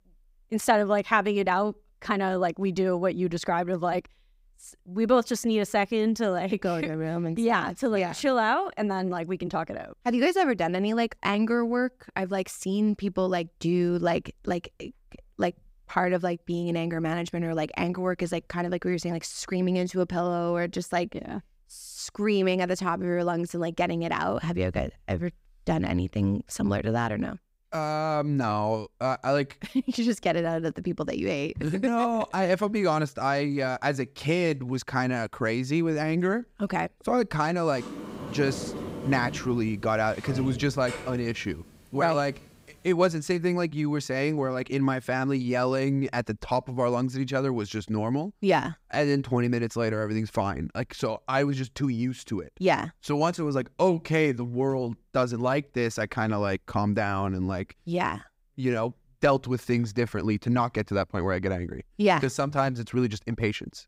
instead of like having it out kind of like we do what you described of like we both just need a second to like go to the room and yeah to like yeah. chill out and then like we can talk it out have you guys ever done any like anger work i've like seen people like do like like like part of like being in anger management or like anger work is like kind of like what you're saying like screaming into a pillow or just like yeah. screaming at the top of your lungs and like getting it out have you ever done anything similar to that or no um no uh, i like you just get it out of the people that you hate no i if i'll be honest i uh, as a kid was kind of crazy with anger okay so i kind of like just naturally got out because it was just like an issue Well, right. like it wasn't the same thing like you were saying where like in my family yelling at the top of our lungs at each other was just normal yeah and then 20 minutes later everything's fine like so i was just too used to it yeah so once it was like okay the world doesn't like this i kind of like calm down and like yeah you know dealt with things differently to not get to that point where i get angry yeah because sometimes it's really just impatience